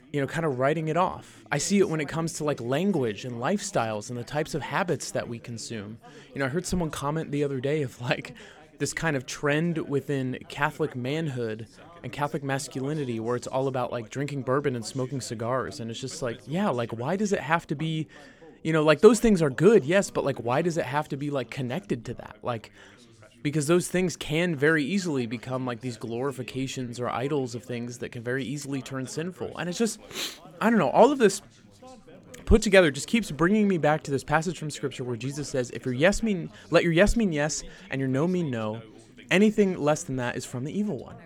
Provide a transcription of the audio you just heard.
you know, kind of writing it off. I see it when it comes to like language and lifestyles and the types of habits that we consume. You know, I heard someone comment the other day of like this kind of trend within Catholic manhood and Catholic masculinity where it's all about like drinking bourbon and smoking cigars. And it's just like, yeah, like why does it have to be, you know, like those things are good, yes, but like why does it have to be like connected to that? Like, because those things can very easily become like these glorifications or idols of things that can very easily turn sinful. And it's just, I don't know, all of this put together just keeps bringing me back to this passage from scripture where Jesus says, if your yes mean, let your yes mean yes and your no mean no, anything less than that is from the evil one.